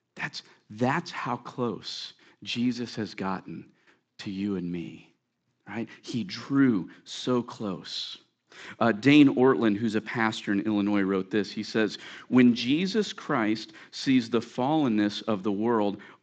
That's that's how close Jesus has gotten to you and me, right? He drew so close. Uh, Dane Ortland, who's a pastor in Illinois, wrote this. He says, When Jesus Christ sees the fallenness of the world